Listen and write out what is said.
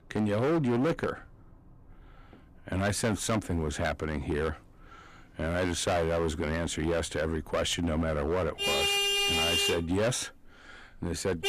can you hold your liquor and i sensed something was happening here and i decided i was going to answer yes to every question no matter what it was and i said yes and they said